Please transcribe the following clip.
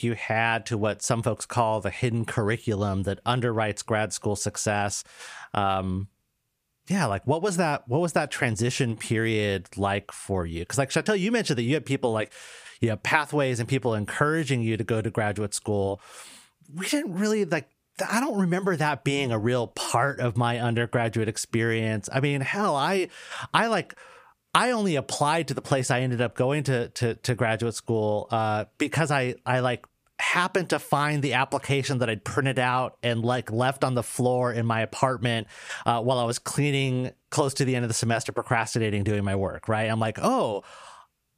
you had to what some folks call the hidden curriculum that underwrites grad school success um, yeah like what was that What was that transition period like for you because like tell you mentioned that you had people like you know, pathways and people encouraging you to go to graduate school we didn't really like i don't remember that being a real part of my undergraduate experience i mean hell i i like i only applied to the place i ended up going to to, to graduate school uh, because i i like happened to find the application that i'd printed out and like left on the floor in my apartment uh, while i was cleaning close to the end of the semester procrastinating doing my work right i'm like oh